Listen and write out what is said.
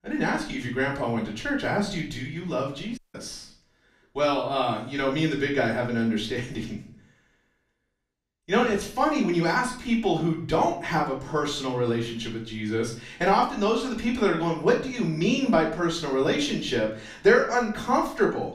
I didn't ask you if your grandpa went to church. I asked you, do you love Jesus? Well, uh, you know, me and the big guy have an understanding. you know, and it's funny when you ask people who don't have a personal relationship with Jesus, and often those are the people that are going, what do you mean by personal relationship? They're uncomfortable